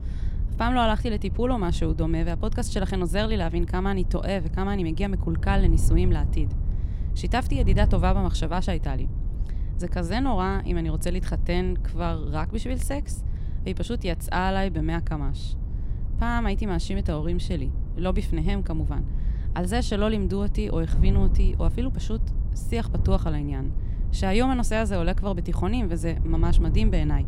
אף פעם לא הלכתי לטיפול או משהו דומה, והפודקאסט שלכן עוזר לי להבין כמה אני טועה וכמה אני מגיע מקולקל לניסויים לעתיד. שיתפתי ידידה טובה במחשבה שהייתה לי. זה כזה נורא אם אני רוצה להתחתן כבר רק בשביל סקס, והיא פשוט יצאה עליי במאה קמ"ש. פעם הייתי מאשים את ההורים שלי, לא בפניהם כמובן, על זה שלא לימדו אותי או הכווינו אותי, או אפילו פשוט שיח פתוח על העניין. שהיום הנושא הזה עולה כבר בתיכונים, וזה ממש מדהים בעיניי,